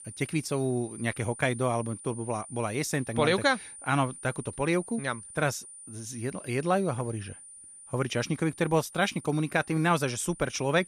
tekvicovú nejaké Hokkaido, alebo to bola, bola jeseň. Tak polievka? Tak, áno, takúto polievku. Ja. Teraz jedla, ju a hovorí, že hovorí Čašníkovi, ktorý bol strašne komunikatívny, naozaj, že super človek,